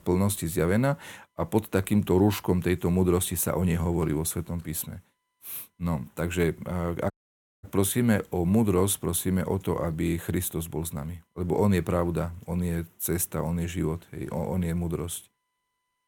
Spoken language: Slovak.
plnosti zjavená a pod takýmto rúškom tejto mudrosti sa o nej hovorí vo Svetom písme. No, takže ak prosíme o múdrosť, prosíme o to, aby Kristus bol s nami. Lebo On je pravda, On je cesta, On je život, hej, On je múdrosť